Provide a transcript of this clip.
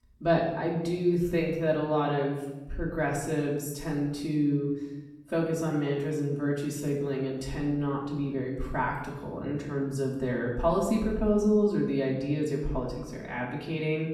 but I do think that a lot of progressives tend to focus on mantras and virtue signaling and tend not to be very practical in terms of their policy proposals or the ideas their politics are advocating.